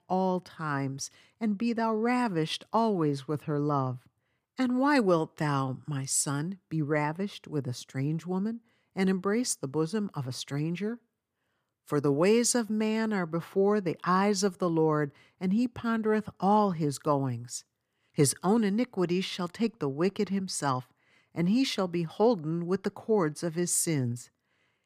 all times, and be thou ravished always with her love. And why wilt thou, my son, be ravished with a strange woman, and embrace the bosom of a stranger? For the ways of man are before the eyes of the Lord, and he pondereth all his goings. His own iniquity shall take the wicked himself, and he shall be holden with the cords of his sins.